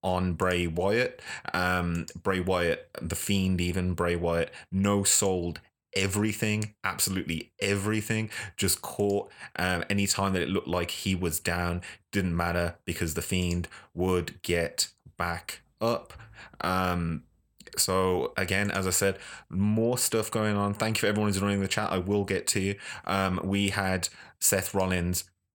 on Bray Wyatt um Bray Wyatt the fiend even Bray Wyatt no sold everything absolutely everything just caught um anytime that it looked like he was down didn't matter because the fiend would get back up um so again as i said more stuff going on thank you for everyone who's joining the chat i will get to you um, we had seth rollins